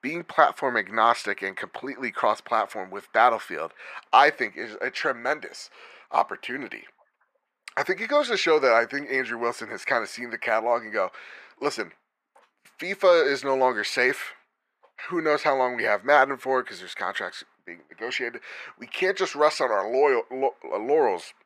being platform agnostic and completely cross platform with Battlefield, I think is a tremendous opportunity. I think it goes to show that I think Andrew Wilson has kind of seen the catalog and go, Listen, FIFA is no longer safe. Who knows how long we have Madden for because there's contracts. Negotiated. We can't just rest on our loyal lo, laurels